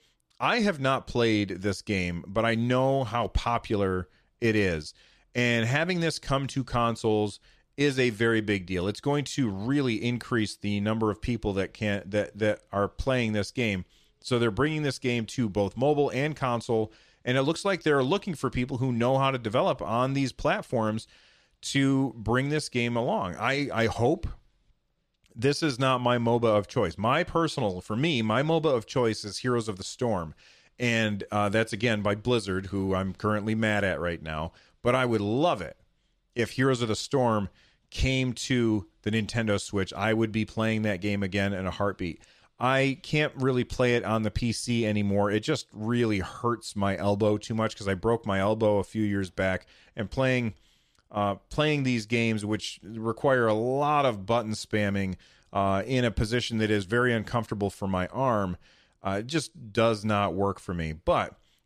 I have not played this game, but I know how popular it is, and having this come to consoles. Is a very big deal. It's going to really increase the number of people that can that that are playing this game. So they're bringing this game to both mobile and console, and it looks like they're looking for people who know how to develop on these platforms to bring this game along. I I hope this is not my MOBA of choice. My personal for me, my MOBA of choice is Heroes of the Storm, and uh, that's again by Blizzard, who I'm currently mad at right now. But I would love it if Heroes of the Storm came to the Nintendo switch I would be playing that game again in a heartbeat I can't really play it on the PC anymore it just really hurts my elbow too much because I broke my elbow a few years back and playing uh, playing these games which require a lot of button spamming uh, in a position that is very uncomfortable for my arm uh, just does not work for me but